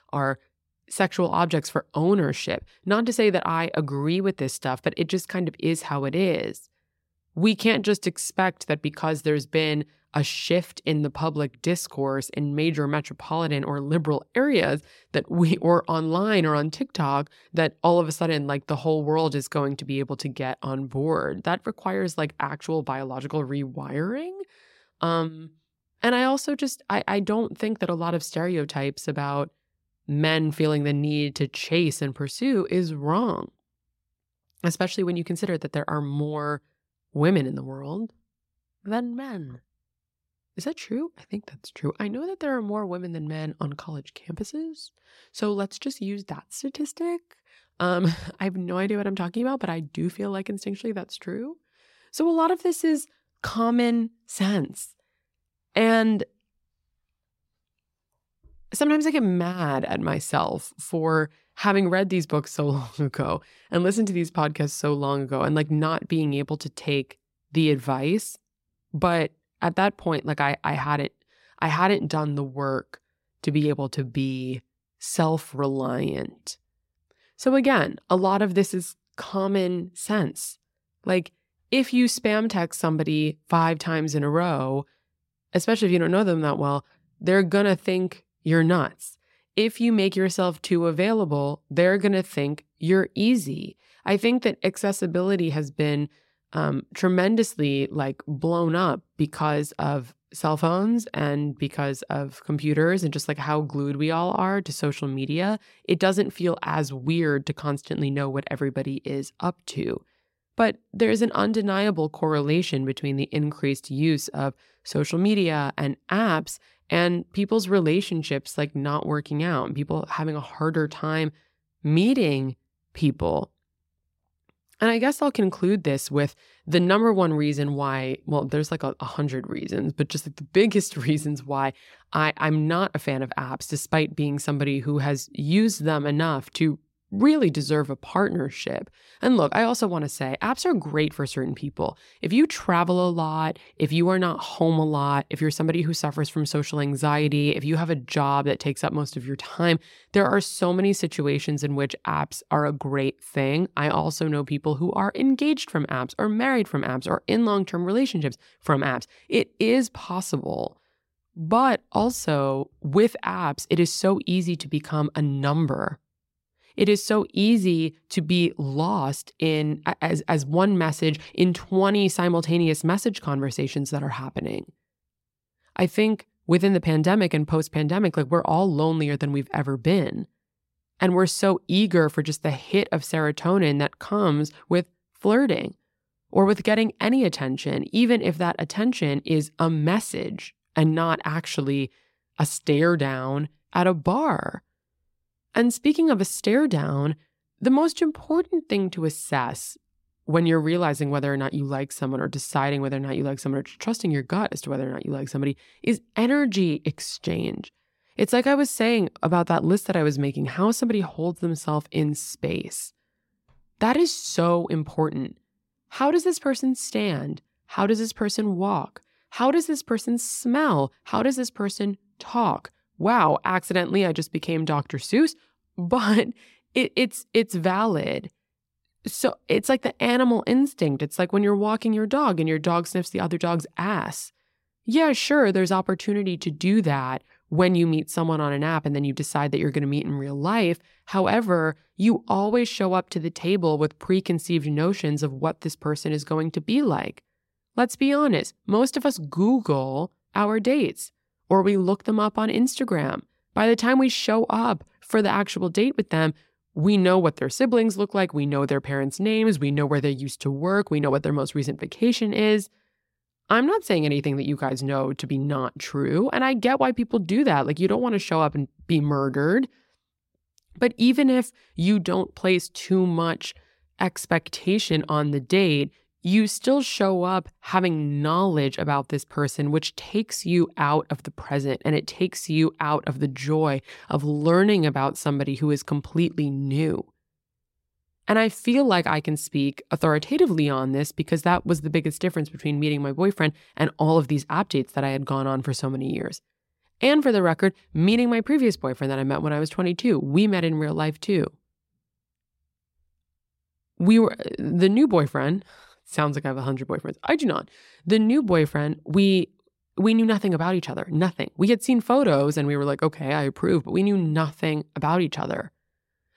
are sexual objects for ownership. Not to say that I agree with this stuff, but it just kind of is how it is. We can't just expect that because there's been, a shift in the public discourse in major metropolitan or liberal areas that we or online or on TikTok that all of a sudden, like the whole world is going to be able to get on board. That requires like actual biological rewiring. Um, and I also just I, I don't think that a lot of stereotypes about men feeling the need to chase and pursue is wrong, especially when you consider that there are more women in the world than men. Is that true? I think that's true. I know that there are more women than men on college campuses. So let's just use that statistic. Um, I have no idea what I'm talking about, but I do feel like instinctually that's true. So a lot of this is common sense. And sometimes I get mad at myself for having read these books so long ago and listened to these podcasts so long ago and like not being able to take the advice. But at that point, like I, I, hadn't, I hadn't done the work to be able to be self reliant. So, again, a lot of this is common sense. Like, if you spam text somebody five times in a row, especially if you don't know them that well, they're gonna think you're nuts. If you make yourself too available, they're gonna think you're easy. I think that accessibility has been um, tremendously like blown up. Because of cell phones and because of computers, and just like how glued we all are to social media, it doesn't feel as weird to constantly know what everybody is up to. But there is an undeniable correlation between the increased use of social media and apps and people's relationships, like not working out, and people having a harder time meeting people. And I guess I'll conclude this with the number one reason why, well, there's like a hundred reasons, but just like the biggest reasons why I, I'm not a fan of apps despite being somebody who has used them enough to Really deserve a partnership. And look, I also want to say apps are great for certain people. If you travel a lot, if you are not home a lot, if you're somebody who suffers from social anxiety, if you have a job that takes up most of your time, there are so many situations in which apps are a great thing. I also know people who are engaged from apps or married from apps or in long term relationships from apps. It is possible. But also with apps, it is so easy to become a number. It is so easy to be lost in as, as one message in 20 simultaneous message conversations that are happening. I think within the pandemic and post pandemic, like we're all lonelier than we've ever been. And we're so eager for just the hit of serotonin that comes with flirting or with getting any attention, even if that attention is a message and not actually a stare down at a bar. And speaking of a stare down, the most important thing to assess when you're realizing whether or not you like someone or deciding whether or not you like someone or trusting your gut as to whether or not you like somebody is energy exchange. It's like I was saying about that list that I was making how somebody holds themselves in space. That is so important. How does this person stand? How does this person walk? How does this person smell? How does this person talk? Wow, accidentally, I just became Dr. Seuss, but it, it's, it's valid. So it's like the animal instinct. It's like when you're walking your dog and your dog sniffs the other dog's ass. Yeah, sure, there's opportunity to do that when you meet someone on an app and then you decide that you're going to meet in real life. However, you always show up to the table with preconceived notions of what this person is going to be like. Let's be honest most of us Google our dates. Or we look them up on Instagram. By the time we show up for the actual date with them, we know what their siblings look like. We know their parents' names. We know where they used to work. We know what their most recent vacation is. I'm not saying anything that you guys know to be not true. And I get why people do that. Like, you don't wanna show up and be murdered. But even if you don't place too much expectation on the date, you still show up having knowledge about this person, which takes you out of the present and it takes you out of the joy of learning about somebody who is completely new. And I feel like I can speak authoritatively on this because that was the biggest difference between meeting my boyfriend and all of these updates that I had gone on for so many years. And for the record, meeting my previous boyfriend that I met when I was 22, we met in real life too. We were the new boyfriend. Sounds like I have a hundred boyfriends. I do not. The new boyfriend, we we knew nothing about each other, nothing. We had seen photos and we were like, okay, I approve, but we knew nothing about each other.